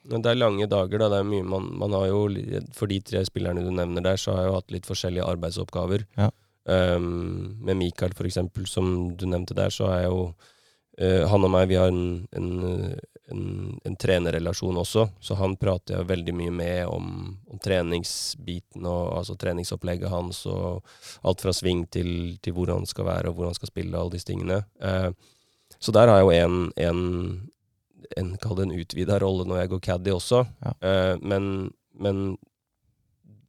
Det er lange dager, da. det er mye man, man har jo For de tre spillerne du nevner der, så har jeg jo hatt litt forskjellige arbeidsoppgaver. Ja. Um, med Michael, som du nevnte der, så er jo uh, Han og meg, vi har en, en, en, en trenerrelasjon også, så han prater jeg veldig mye med om, om treningsbiten og altså, treningsopplegget hans og alt fra sving til, til hvor han skal være og hvor han skal spille og alle disse tingene. Uh, så der har jeg jo en, en, en, en kall det en utvida rolle når jeg går caddy også, ja. uh, men, men